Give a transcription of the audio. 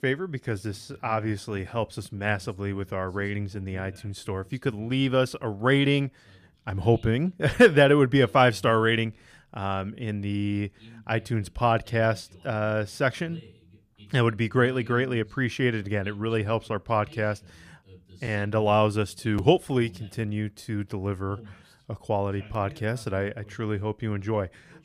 because this obviously helps us massively with our ratings in the itunes store if you could leave us a rating i'm hoping that it would be a five star rating um, in the itunes podcast uh, section it would be greatly greatly appreciated again it really helps our podcast and allows us to hopefully continue to deliver a quality podcast that I, I truly hope you enjoy